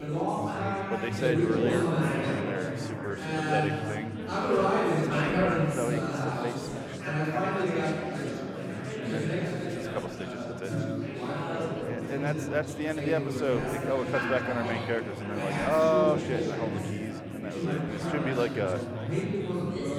But they said earlier, during their super sympathetic thing, It's a shame when an employee gets their face smashed to hamburger. And then it's just a couple stitches, that's it. And that's that's the end of the episode. It, oh, it cuts back on our main characters, and they're like, "Oh shit!" and they're holding the keys, and that was it. And it should be like a